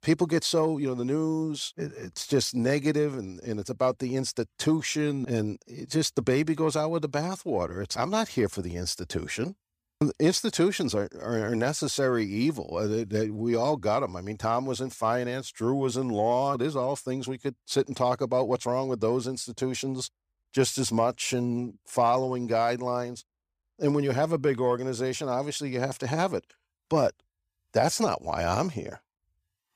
people get so you know the news it, it's just negative and, and it's about the institution and it's just the baby goes out with the bathwater it's i'm not here for the institution institutions are, are, are necessary evil. we all got them. i mean, tom was in finance, drew was in law. there's all things we could sit and talk about what's wrong with those institutions, just as much in following guidelines. and when you have a big organization, obviously you have to have it. but that's not why i'm here.